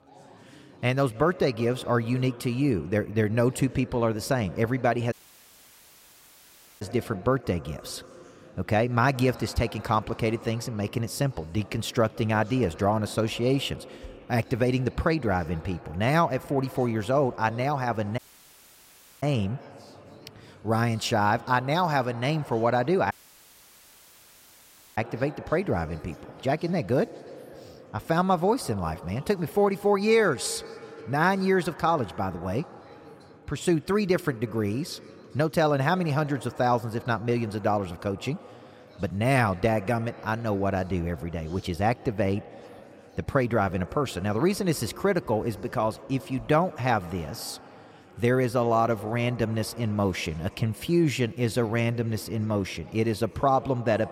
and those birthday gifts are unique to you there no two people are the same everybody has different birthday gifts Okay, my gift is taking complicated things and making it simple, deconstructing ideas, drawing associations, activating the prey drive in people. Now, at 44 years old, I now have a name, Ryan Shive. I now have a name for what I do. I activate the prey drive in people. Jack, isn't that good? I found my voice in life, man. It took me 44 years, nine years of college, by the way, pursued three different degrees, no telling how many hundreds of thousands, if not millions of dollars of coaching but now dad i know what i do every day which is activate the prey drive in a person now the reason this is critical is because if you don't have this there is a lot of randomness in motion a confusion is a randomness in motion it is a problem that